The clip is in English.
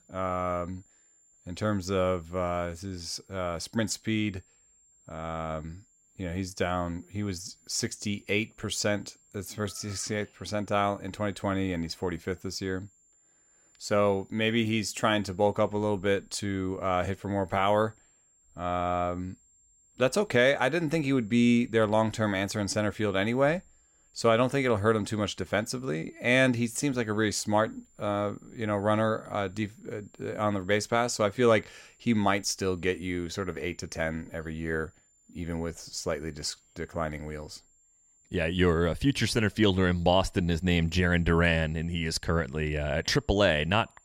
um, in terms of uh, his uh, sprint speed. Um, you know, he's down. He was sixty eight percent, his first sixty eighth percentile in twenty twenty, and he's forty fifth this year. So maybe he's trying to bulk up a little bit to uh, hit for more power. Um, that's okay. I didn't think he would be their long term answer in center field anyway. So I don't think it'll hurt him too much defensively, and he seems like a really smart, uh, you know, runner uh, def- uh, on the base pass. So I feel like he might still get you sort of eight to ten every year, even with slightly dis- declining wheels. Yeah, your future center fielder in Boston is named Jaron Duran, and he is currently uh, at Triple not